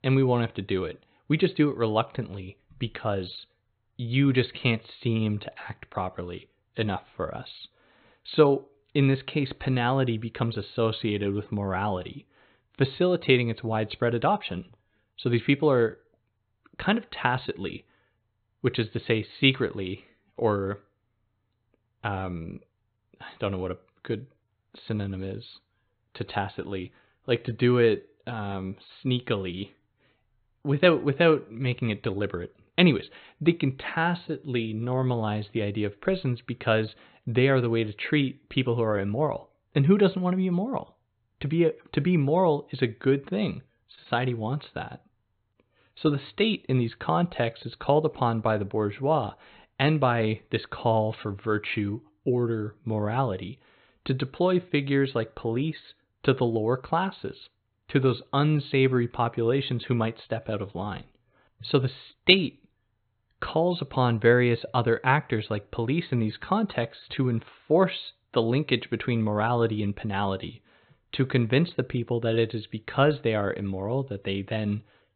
and we won't have to do it we just do it reluctantly because you just can't seem to act properly enough for us. So in this case, penality becomes associated with morality, facilitating its widespread adoption. So these people are kind of tacitly, which is to say secretly or um, I don't know what a good synonym is to tacitly, like to do it um, sneakily without without making it deliberate. Anyways, they can tacitly normalize the idea of prisons because they are the way to treat people who are immoral. And who doesn't want to be immoral? To be, a, to be moral is a good thing. Society wants that. So the state in these contexts is called upon by the bourgeois and by this call for virtue, order, morality to deploy figures like police to the lower classes, to those unsavory populations who might step out of line. So the state. Calls upon various other actors like police in these contexts to enforce the linkage between morality and penality, to convince the people that it is because they are immoral that they then